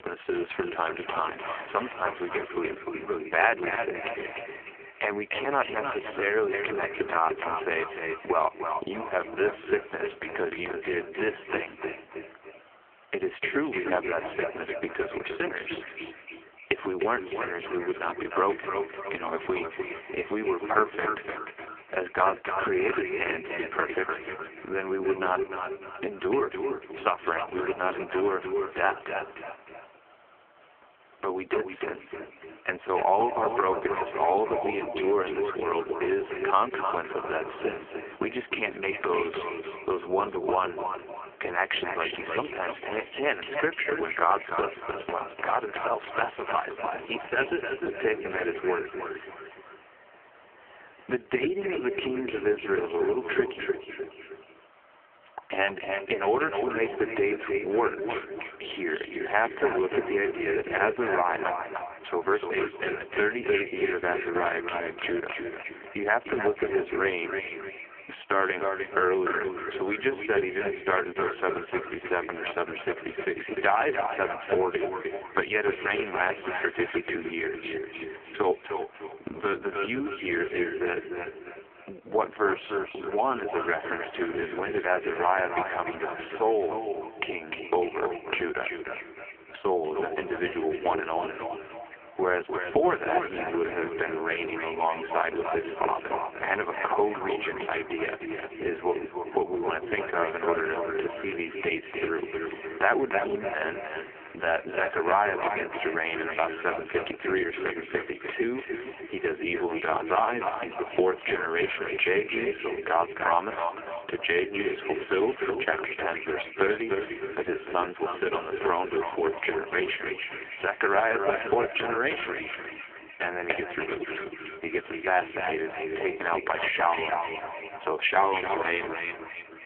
from time to time sometimes we get really really badly sick and we cannot necessarily connect the dots and say well you have this sickness because you did this thing it is true we have that sickness because we're sinners if we weren't sinners we would not be broken you know if we if we were perfect as god created man to be perfect then we would not endure suffering we would not endure death but we did sin and so all of our brokenness all that we endure in this world is a consequence of that sin we just can't make those those one to one connections like you sometimes t- can in scripture when god spe- well god himself specifies it when he says it we take him at his word the dating of the kings of israel is a little tricky and in order to make the dates work here you have to look at the idea that Azariah so verse 8 in the 38th year of Azariah king of Judah you have to look at his reign starting earlier so we just said he didn't start until 767 or 766 he dies in 740 but yet his reign lasted for 52 years so the the view here is that what verse one is a reference to is when did Azariah become the sole king over Judah. Sole is an individual one and only. Whereas before that he would have been reigning alongside with his father. Kind of a co-regent idea is what what we want to think of in order to, to see these dates through. That would mean then that Zechariah begins to reign in about seven fifty three or seven fifty two, he does evil in God's eyes. He's the fourth generation of Jehu. So God's promise to Jehu is fulfilled from chapter 10, verse 30, that his sons will sit on the throne to the fourth generation. Zechariah is that fourth generation. And then he gets removed. He gets assassinated, taken out by Shalem. So Shalem's reign also be